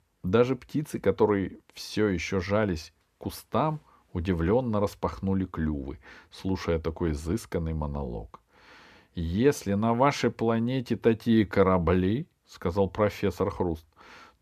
Даже птицы, которые все еще жались к кустам, удивленно распахнули клювы, слушая такой изысканный монолог. Если на вашей планете такие корабли, сказал профессор Хруст,